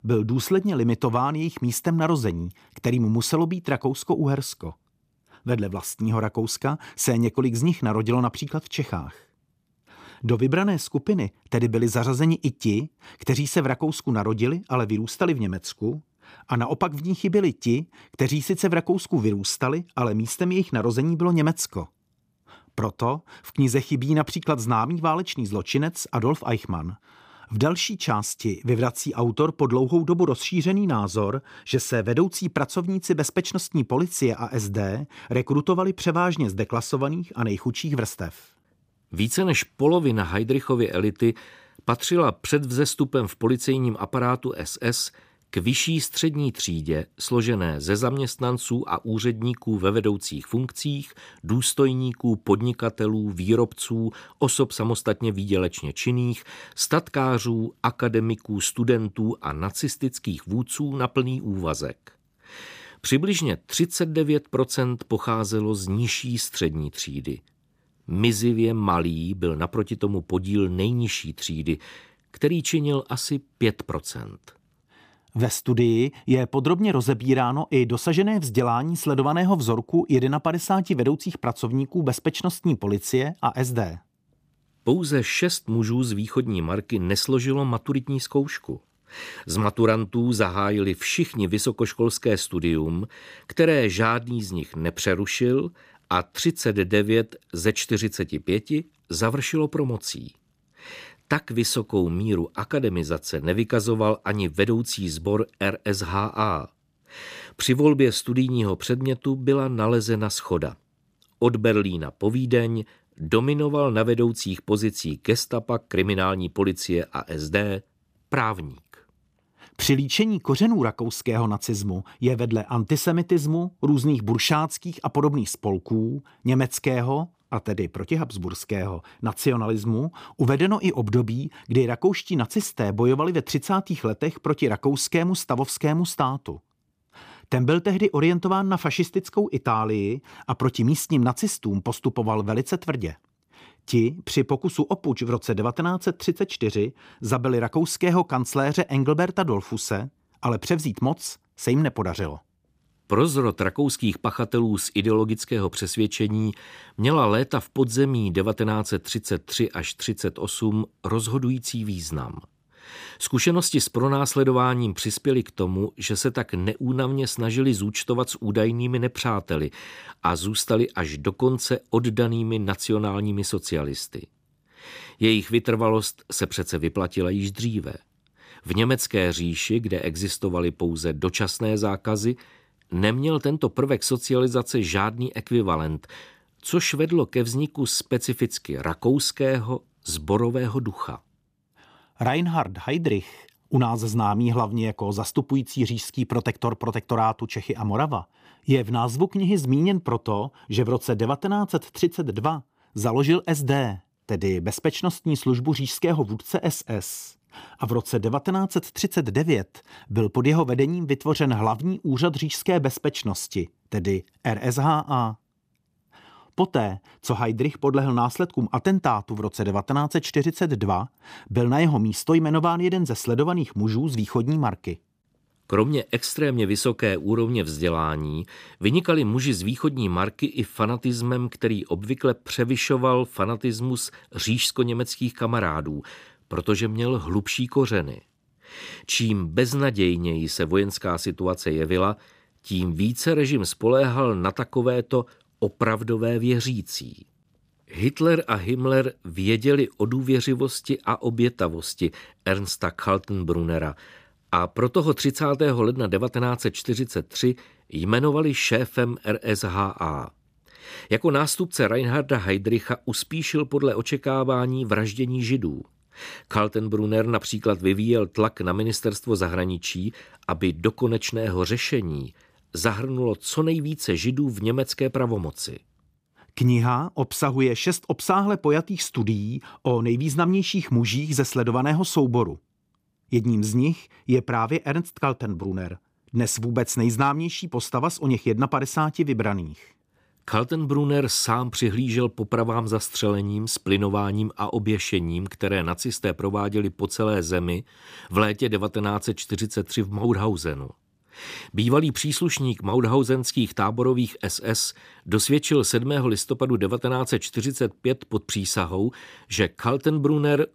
byl důsledně limitován jejich místem narození, kterým muselo být Rakousko-Uhersko. Vedle vlastního Rakouska se několik z nich narodilo například v Čechách. Do vybrané skupiny tedy byli zařazeni i ti, kteří se v Rakousku narodili, ale vyrůstali v Německu, a naopak v nich chyběli ti, kteří sice V Rakousku vyrůstali, ale místem jejich narození bylo Německo. Proto v knize chybí například známý válečný zločinec Adolf Eichmann, v další části vyvrací autor po dlouhou dobu rozšířený názor, že se vedoucí pracovníci bezpečnostní policie a SD rekrutovali převážně z deklasovaných a nejchudších vrstev. Více než polovina Heidrichovy elity patřila před vzestupem v policejním aparátu SS k vyšší střední třídě složené ze zaměstnanců a úředníků ve vedoucích funkcích, důstojníků, podnikatelů, výrobců, osob samostatně výdělečně činných, statkářů, akademiků, studentů a nacistických vůdců na plný úvazek. Přibližně 39% pocházelo z nižší střední třídy – Mizivě malý byl naproti tomu podíl nejnižší třídy, který činil asi 5%. Ve studii je podrobně rozebíráno i dosažené vzdělání sledovaného vzorku 51 vedoucích pracovníků bezpečnostní policie a SD. Pouze šest mužů z východní marky nesložilo maturitní zkoušku. Z maturantů zahájili všichni vysokoškolské studium, které žádný z nich nepřerušil a 39 ze 45 završilo promocí. Tak vysokou míru akademizace nevykazoval ani vedoucí sbor RSHA. Při volbě studijního předmětu byla nalezena schoda. Od Berlína po Vídeň dominoval na vedoucích pozicích Gestapa, Kriminální policie a SD právník. Při líčení kořenů rakouského nacismu je vedle antisemitismu, různých buršáckých a podobných spolků, německého, a tedy protihabsburského, nacionalismu uvedeno i období, kdy rakouští nacisté bojovali ve 30. letech proti rakouskému stavovskému státu. Ten byl tehdy orientován na fašistickou Itálii a proti místním nacistům postupoval velice tvrdě. Ti při pokusu o puč v roce 1934 zabili rakouského kancléře Engelberta Dolfuse, ale převzít moc se jim nepodařilo. Prozrod rakouských pachatelů z ideologického přesvědčení měla léta v podzemí 1933 až 1938 rozhodující význam. Zkušenosti s pronásledováním přispěly k tomu, že se tak neúnavně snažili zúčtovat s údajnými nepřáteli a zůstali až dokonce oddanými nacionálními socialisty. Jejich vytrvalost se přece vyplatila již dříve. V německé říši, kde existovaly pouze dočasné zákazy, neměl tento prvek socializace žádný ekvivalent, což vedlo ke vzniku specificky rakouského zborového ducha. Reinhard Heydrich u nás známý hlavně jako zastupující říšský protektor protektorátu Čechy a Morava je v názvu knihy zmíněn proto, že v roce 1932 založil SD, tedy bezpečnostní službu říšského vůdce SS, a v roce 1939 byl pod jeho vedením vytvořen hlavní úřad říšské bezpečnosti, tedy RSHA. Poté, co Heidrich podlehl následkům atentátu v roce 1942, byl na jeho místo jmenován jeden ze sledovaných mužů z východní Marky. Kromě extrémně vysoké úrovně vzdělání vynikali muži z východní Marky i fanatismem, který obvykle převyšoval fanatismus řížsko-německých kamarádů, protože měl hlubší kořeny. Čím beznadějněji se vojenská situace jevila, tím více režim spoléhal na takovéto opravdové věřící. Hitler a Himmler věděli o důvěřivosti a obětavosti Ernsta Kaltenbrunnera a proto ho 30. ledna 1943 jmenovali šéfem RSHA. Jako nástupce Reinharda Heydricha uspíšil podle očekávání vraždění židů. Kaltenbrunner například vyvíjel tlak na ministerstvo zahraničí, aby do konečného řešení zahrnulo co nejvíce židů v německé pravomoci. Kniha obsahuje šest obsáhle pojatých studií o nejvýznamnějších mužích ze sledovaného souboru. Jedním z nich je právě Ernst Kaltenbrunner, dnes vůbec nejznámější postava z o něch 51 vybraných. Kaltenbrunner sám přihlížel popravám zastřelením, splinováním a oběšením, které nacisté prováděli po celé zemi v létě 1943 v Mauthausenu. Bývalý příslušník Mauthausenských táborových SS dosvědčil 7. listopadu 1945 pod přísahou, že Kaltenbrunner